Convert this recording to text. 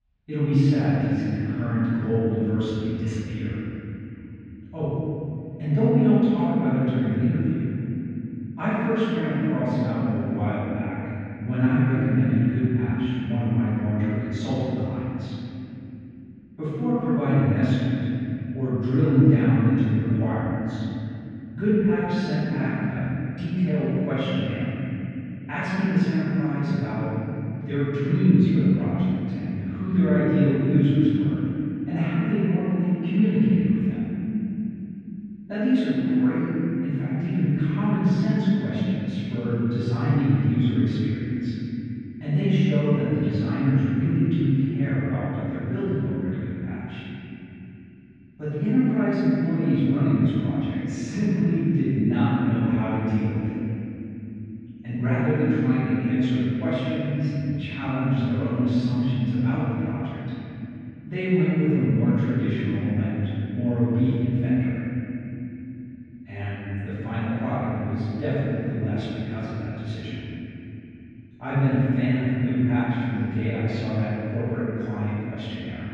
it'll be sad to see the current global diversity disappear. Oh, and though we don't talk about it during the interview, I first ran across now a while back when I recommended Goodpatch to one of my larger consulting clients. Before providing an estimate, or drilling down into the requirements, Goodpatch sent back a detailed questionnaire asking this enterprise about their dreams for the project and who their ideal users were and how they normally communicated with them. Now, these are great, in fact, even common sense questions for designing a user experience, and they show that the designers really do care about what they're building over at Goodpatch. But the enterprise employees running this project simply did not know how to deal with it. And rather than trying to answer the questions and challenge their own assumptions about the project, they went with a more traditional and more obedient vendor. And the final product was definitely the less because of that decision. I've been a fan of Goodpatch from the day I saw that corporate client questionnaire.